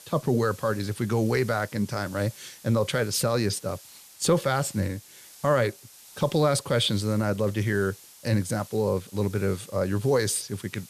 Tupperware parties if we go way back in time, right? And they'll try to sell you stuff. It's so fascinating. All right. Couple last questions, and then I'd love to hear an example of a little bit of uh, your voice, if we could